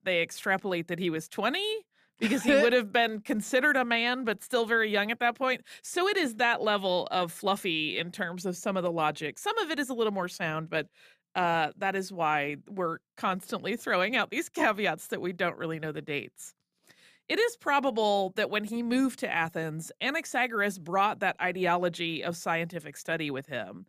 they extrapolate that he was 20 because he would have been considered a man, but still very young at that point. So it is that level of fluffy in terms of some of the logic. Some of it is a little more sound, but uh, that is why we're constantly throwing out these caveats that we don't really know the dates. It is probable that when he moved to Athens, Anaxagoras brought that ideology of scientific study with him.